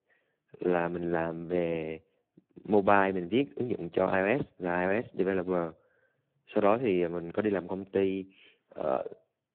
là mình làm về mobile, mình viết ứng dụng cho iOS là iOS Developer Sau đó thì mình có đi làm công ty